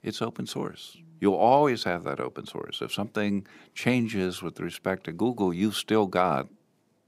it's open source. You'll always have that open source. If something changes with respect to Google, you've still got